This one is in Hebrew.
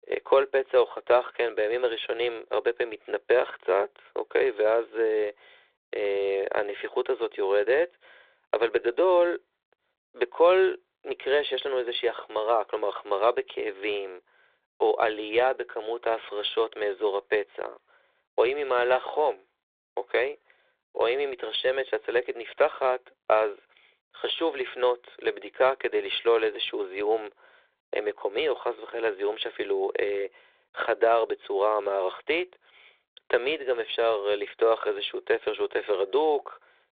פצע או חתך, כן, בימים הראשונים, הרבה פעמים מתנפח קצת, אוקיי? ואז אה, אה, הנפיחות הזאת יורדת. אבל בגדול, בכל... מקרה שיש לנו איזושהי החמרה, כלומר החמרה בכאבים, או עלייה בכמות ההפרשות מאזור הפצע, או אם היא מעלה חום, אוקיי? או אם היא מתרשמת שהצלקת נפתחת, אז חשוב לפנות לבדיקה כדי לשלול איזשהו זיהום מקומי, או חס וחלילה זיהום שאפילו חדר בצורה מערכתית. תמיד גם אפשר לפתוח איזשהו תפר, שהוא תפר הדוק.